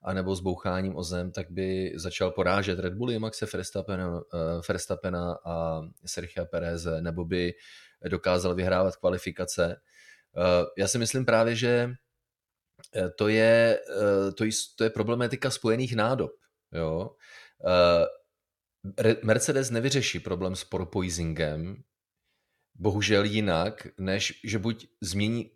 a nebo s boucháním o zem, tak by začal porážet Red Bull, Maxe Verstappena, Verstappena a Sergio Perez, nebo by dokázal vyhrávat kvalifikace. Já si myslím právě, že to je, to je, problematika spojených nádob. Jo? Mercedes nevyřeší problém s porpoisingem, Bohužel jinak, než že buď změní